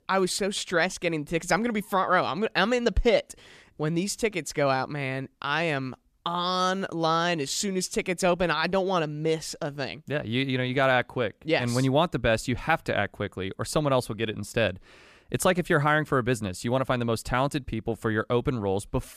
I was so stressed getting tickets. I'm going to be front row. I'm gonna, I'm in the pit. When these tickets go out, man, I am online as soon as tickets open. I don't want to miss a thing. Yeah, you you know you got to act quick. Yes. And when you want the best, you have to act quickly or someone else will get it instead. It's like if you're hiring for a business, you want to find the most talented people for your open roles